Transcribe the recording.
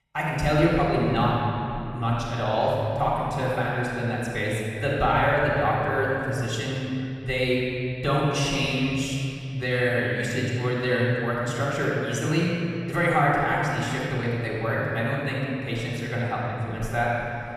I can tell you probably not much at all talking to founders within that space. The buyer, the doctor, the physician, they don't change their usage or their working structure easily. It's very hard to actually shift the way that they work, and I don't think patients are going to help influence that.